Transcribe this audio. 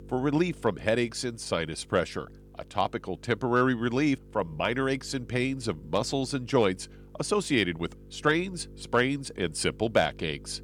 for relief from headaches and sinus pressure, a topical temporary relief from minor aches and pains of muscles and joints associated with strains, sprains, and simple backaches.